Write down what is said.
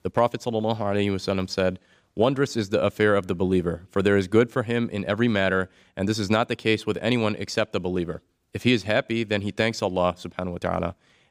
The Prophet said, Wondrous is the affair of the believer, for there is good for him in every matter, and this is not the case with anyone except the believer. If he is happy, then he thanks Allah subhanahu wa ta'ala,